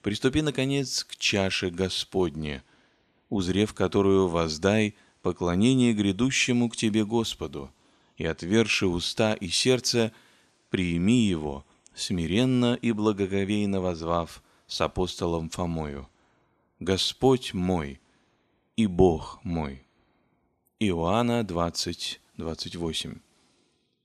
приступи, наконец, к чаше Господне, узрев которую воздай поклонение грядущему к тебе Господу, и отверши уста и сердце, прими его, смиренно и благоговейно возвав с апостолом Фомою. Господь мой и Бог мой. Иоанна 20, 28.